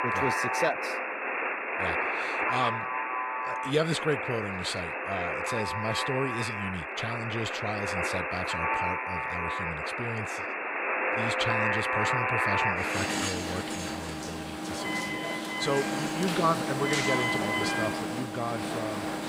which yeah. was success yeah um you have this great quote on your site uh it says my story isn't unique challenges trials and setbacks are part of our human experience these challenges personal and professional affect our work and our ability to succeed so you, you've gone from, and we're going to get into all this stuff but you've gone from